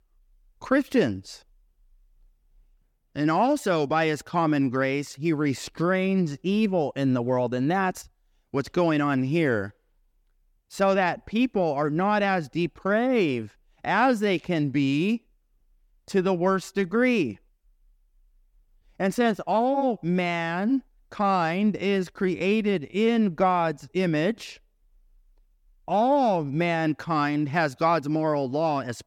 Christians. And also, by his common grace, he restrains evil in the world. And that's what's going on here. So that people are not as depraved as they can be to the worst degree. And since all mankind is created in God's image, all mankind has God's moral law as